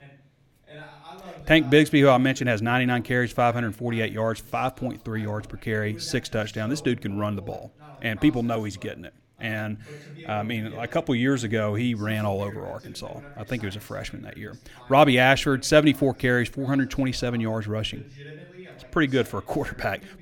Tank Bigsby, who I mentioned has 99 carries, 548 yards, 5.3 yards per carry, six touchdowns. This dude can run the ball, and people know he's getting it. And I mean, a couple of years ago, he ran all over Arkansas. I think he was a freshman that year. Robbie Ashford, 74 carries, 427 yards rushing. It's pretty good for a quarterback.